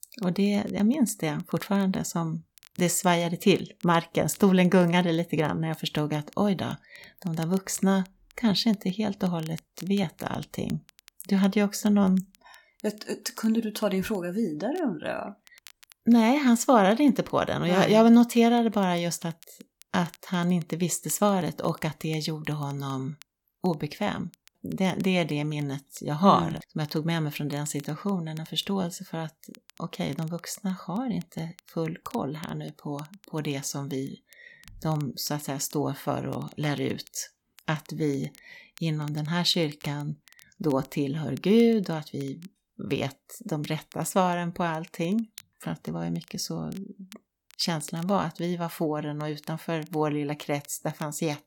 Och det, jag minns det fortfarande som det svajade till, marken, stolen gungade lite grann när jag förstod att Oj då, de där vuxna kanske inte helt och hållet vet allting. Du hade ju också någon... Kunde du ta din fråga vidare undrar jag? Nej, han svarade inte på den. Och jag, jag noterade bara just att, att han inte visste svaret och att det gjorde honom obekväm. Det, det är det minnet jag har, som jag tog med mig från den situationen, en förståelse för att Okej, de vuxna har inte full koll här nu på, på det som vi, de så att säga, står för och lär ut. Att vi inom den här kyrkan då tillhör Gud och att vi vet de rätta svaren på allting. För att det var ju mycket så känslan var, att vi var fåren och utanför vår lilla krets där fanns